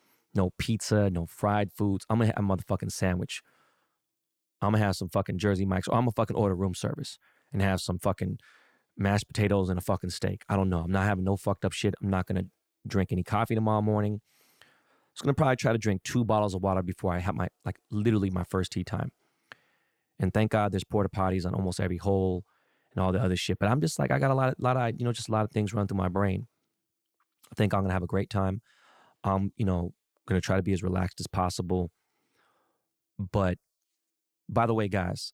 no pizza, no fried foods. I'm gonna have a motherfucking sandwich. I'm gonna have some fucking Jersey mics. Or I'm gonna fucking order room service and have some fucking mashed potatoes and a fucking steak. I don't know. I'm not having no fucked up shit. I'm not gonna drink any coffee tomorrow morning. I'm gonna probably try to drink two bottles of water before I have my, like, literally my first tea time. And thank God there's porta potties on almost every hole and all the other shit. But I'm just like, I got a lot of, lot of, you know, just a lot of things running through my brain. I think I'm gonna have a great time. Um, you know, Going to try to be as relaxed as possible. But by the way, guys,